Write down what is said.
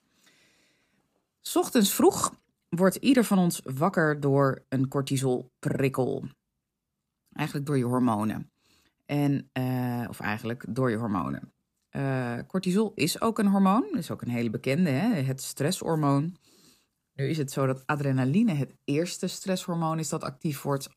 ochtends vroeg wordt ieder van ons wakker door een cortisolprikkel. Eigenlijk door je hormonen. En, uh, of eigenlijk door je hormonen. Uh, cortisol is ook een hormoon, is ook een hele bekende, hè? het stresshormoon. Nu is het zo dat adrenaline het eerste stresshormoon is dat actief wordt